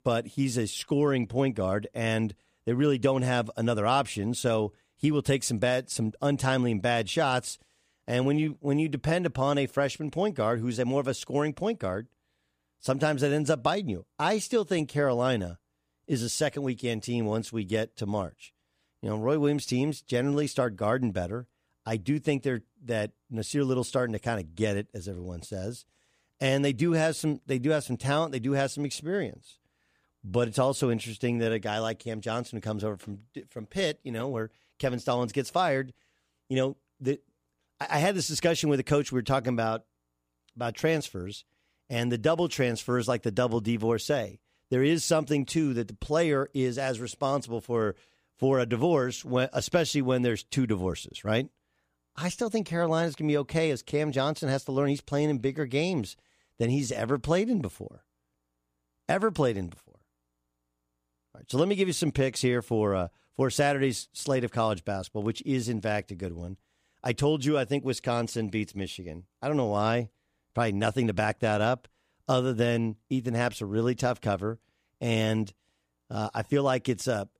but he's a scoring point guard, and they really don't have another option, so he will take some bad, some untimely and bad shots. And when you when you depend upon a freshman point guard who's a more of a scoring point guard. Sometimes that ends up biting you. I still think Carolina is a second weekend team once we get to March. You know Roy Williams teams generally start guarding better. I do think they that nasir littles starting to kind of get it as everyone says. And they do have some they do have some talent. they do have some experience. But it's also interesting that a guy like Cam Johnson who comes over from, from Pitt, you know where Kevin Stallings gets fired, you know the, I had this discussion with a coach we were talking about about transfers. And the double transfer is like the double divorce. there is something too that the player is as responsible for for a divorce, when, especially when there's two divorces. Right? I still think Carolina's going to be okay as Cam Johnson has to learn he's playing in bigger games than he's ever played in before, ever played in before. All right, so let me give you some picks here for uh, for Saturday's slate of college basketball, which is in fact a good one. I told you I think Wisconsin beats Michigan. I don't know why. Probably nothing to back that up other than Ethan Hap's a really tough cover. And uh, I feel like it's a,